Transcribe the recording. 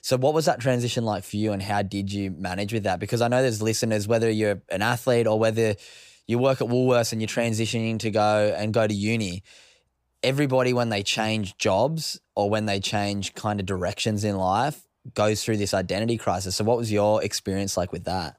So, what was that transition like for you and how did you manage with that? Because I know there's listeners, whether you're an athlete or whether you work at Woolworths and you're transitioning to go and go to uni. Everybody, when they change jobs or when they change kind of directions in life, goes through this identity crisis. So, what was your experience like with that?